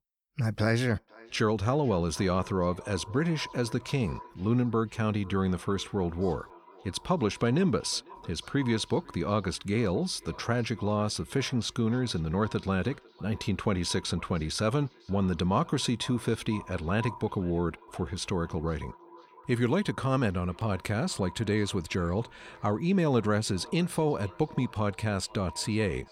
my pleasure gerald hallowell is the author of as british as the king lunenburg county during the first world war it's published by Nimbus. His previous book, The August Gales The Tragic Loss of Fishing Schooners in the North Atlantic, 1926 and 27, won the Democracy 250 Atlantic Book Award for historical writing. If you'd like to comment on a podcast like today's with Gerald, our email address is info at bookmepodcast.ca.